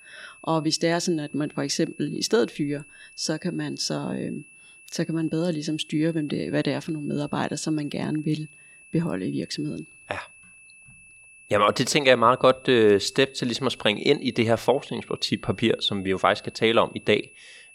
Og hvis det er sådan, at man for eksempel i stedet fyrer, så kan man så, øh, så kan man bedre ligesom styre, hvem det, hvad det er for nogle medarbejdere, som man gerne vil beholde i virksomheden. Ja. Jamen, og det tænker jeg er meget godt øh, step til ligesom at springe ind i det her forskningspapir, som vi jo faktisk kan tale om i dag.